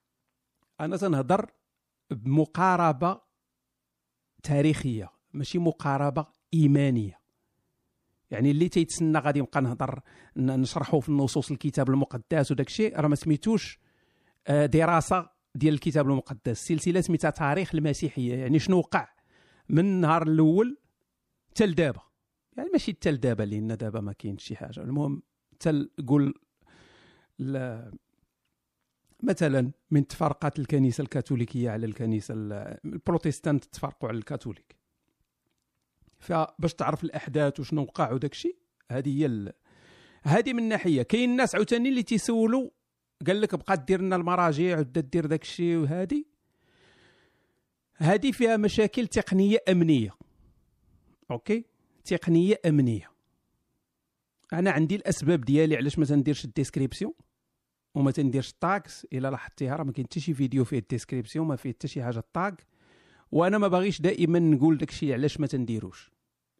انا تنهضر بمقاربه تاريخيه ماشي مقاربه ايمانيه يعني اللي تيتسنى غادي نبقى نهضر نشرحه في النصوص الكتاب المقدس وداك الشيء راه ما دراسه ديال الكتاب المقدس سلسله سميتها تاريخ المسيحيه يعني شنو وقع من النهار الاول حتى لدابا يعني ماشي حتى لدابا لان دابا ما شي حاجه المهم تل... قول مثلا من تفرقات الكنيسه الكاثوليكيه على الكنيسه البروتستانت تفرقوا على الكاثوليك فباش تعرف الاحداث وشنو وقع وداك هذه هي من ناحيه كاين الناس عاوتاني اللي تيسولو قال لك بقى دير المراجع عاد دير داك هذه فيها مشاكل تقنيه امنيه اوكي تقنيه امنيه انا عندي الاسباب ديالي علاش ما الديسكريبسيون وما تنديرش تاكس الا لاحظتيها راه ما كاين حتى شي فيديو فيه الديسكريبسيون ما فيه حتى شي حاجه تاغ وانا ما بغيش دائما نقول داكشي علاش ما تنديروش